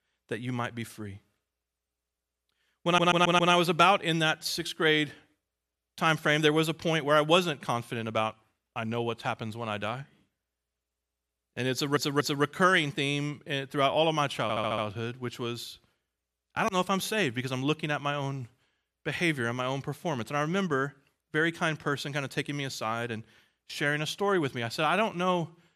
that you might be free. When I was about in that sixth grade time frame, there was a point where I wasn't confident about, I know what happens when I die. And it's a recurring theme throughout all of my childhood, which was, I don't know if I'm saved because I'm looking at my own behavior and my own performance. And I remember a very kind person kind of taking me aside and sharing a story with me. I said, I don't know